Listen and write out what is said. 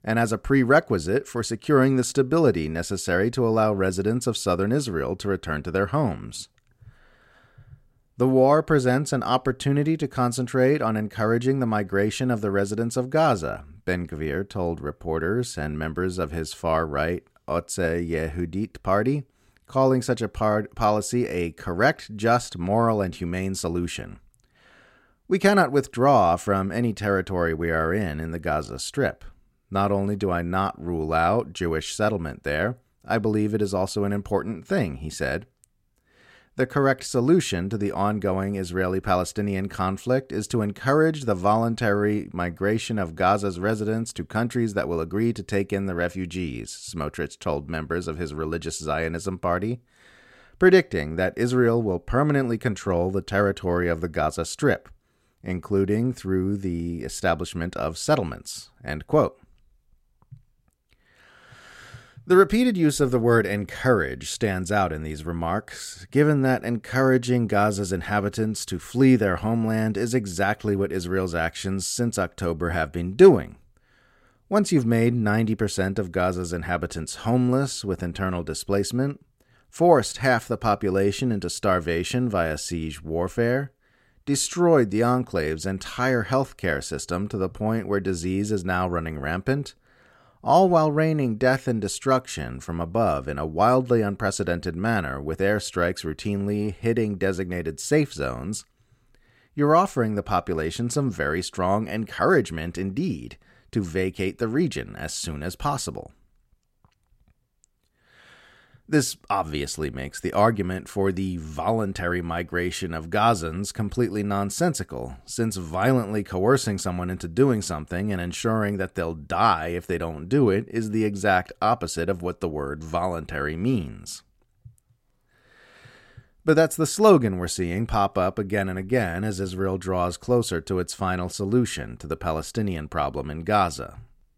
and as a prerequisite for securing the stability necessary to allow residents of southern Israel to return to their homes. The war presents an opportunity to concentrate on encouraging the migration of the residents of Gaza, Ben-Gvir told reporters and members of his far-right Otse Yehudit party. Calling such a par- policy a correct, just, moral, and humane solution. We cannot withdraw from any territory we are in in the Gaza Strip. Not only do I not rule out Jewish settlement there, I believe it is also an important thing, he said. The correct solution to the ongoing Israeli Palestinian conflict is to encourage the voluntary migration of Gaza's residents to countries that will agree to take in the refugees, Smotrich told members of his religious Zionism Party, predicting that Israel will permanently control the territory of the Gaza Strip, including through the establishment of settlements, end quote. The repeated use of the word encourage stands out in these remarks, given that encouraging Gaza's inhabitants to flee their homeland is exactly what Israel's actions since October have been doing. Once you've made 90% of Gaza's inhabitants homeless with internal displacement, forced half the population into starvation via siege warfare, destroyed the enclave's entire healthcare system to the point where disease is now running rampant, all while raining death and destruction from above in a wildly unprecedented manner, with airstrikes routinely hitting designated safe zones, you're offering the population some very strong encouragement, indeed, to vacate the region as soon as possible. This obviously makes the argument for the voluntary migration of Gazans completely nonsensical, since violently coercing someone into doing something and ensuring that they'll die if they don't do it is the exact opposite of what the word voluntary means. But that's the slogan we're seeing pop up again and again as Israel draws closer to its final solution to the Palestinian problem in Gaza.